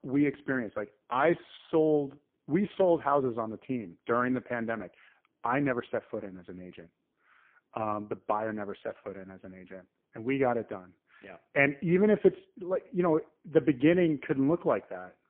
we experienced, like I sold, we sold houses on the team during the pandemic. I never set foot in as an agent. Um, the buyer never set foot in as an agent. And we got it done. Yeah. And even if it's like you know, the beginning couldn't look like that,